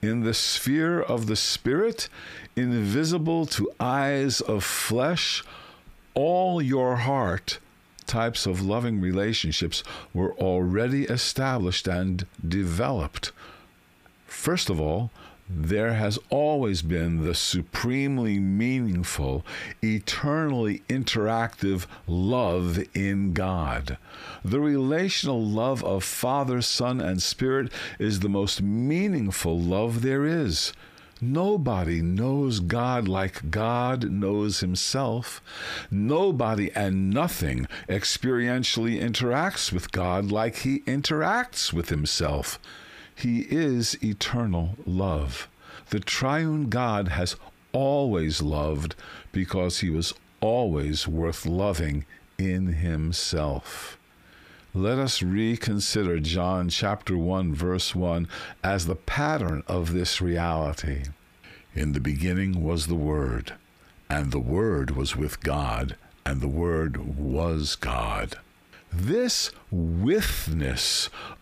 In the sphere of the Spirit, invisible to eyes of flesh, all your heart types of loving relationships were already established and developed first of all there has always been the supremely meaningful eternally interactive love in god the relational love of father son and spirit is the most meaningful love there is Nobody knows God like God knows himself. Nobody and nothing experientially interacts with God like he interacts with himself. He is eternal love. The triune God has always loved because he was always worth loving in himself. Let us reconsider John chapter 1 verse 1. As the pattern of this reality. In the beginning was the Word, and the Word was with God, and the Word was God. This withness